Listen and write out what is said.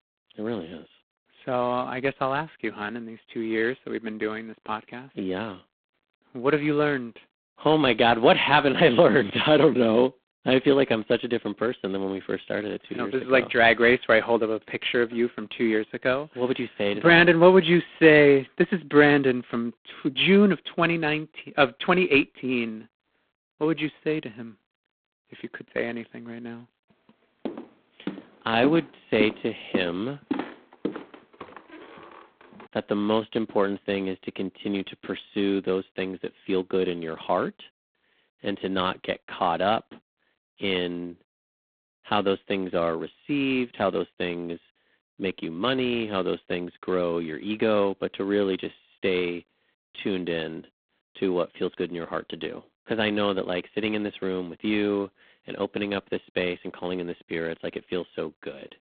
it really is. So, I guess I'll ask you, hon, in these 2 years that we've been doing this podcast. Yeah. What have you learned? Oh my god, what haven't I learned? I don't know. I feel like I'm such a different person than when we first started it 2 know, years this ago. This is like drag race where I hold up a picture of you from 2 years ago. What would you say to Brandon, that? what would you say? This is Brandon from t- June of, 2019, of 2018. What would you say to him if you could say anything right now? I would say to him that the most important thing is to continue to pursue those things that feel good in your heart and to not get caught up in how those things are received, how those things make you money, how those things grow your ego, but to really just stay tuned in to what feels good in your heart to do. Because I know that, like, sitting in this room with you, and opening up this space and calling in the spirits like it feels so good.